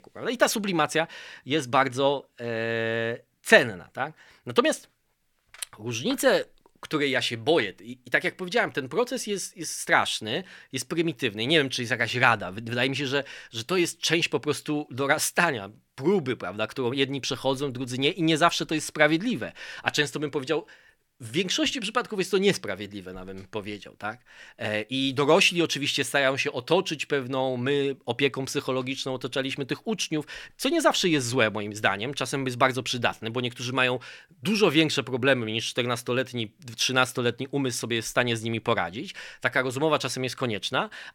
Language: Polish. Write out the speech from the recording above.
Prawda? I ta sublimacja jest bardzo e, cenna. Tak? Natomiast różnice, której ja się boję, i, i tak jak powiedziałem, ten proces jest, jest straszny, jest prymitywny. Nie wiem, czy jest jakaś rada. Wydaje mi się, że, że to jest część po prostu dorastania. Próby, prawda? którą jedni przechodzą, drudzy nie. I nie zawsze to jest sprawiedliwe. A często bym powiedział, w większości przypadków jest to niesprawiedliwe, nawet powiedział, tak? E, I dorośli oczywiście starają się otoczyć pewną, my opieką psychologiczną otoczaliśmy tych uczniów, co nie zawsze jest złe, moim zdaniem. Czasem jest bardzo przydatne, bo niektórzy mają dużo większe problemy niż 14-letni, 13-letni umysł sobie jest w stanie z nimi poradzić. Taka rozmowa czasem jest konieczna,